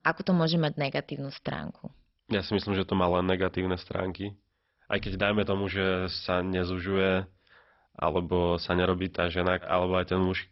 Ako to môže mať negatívnu stránku? Ja si myslím, že to má len negatívne stránky. Aj keď dajme tomu, že sa nezužuje, alebo sa nerobí tá žena, alebo aj ten muž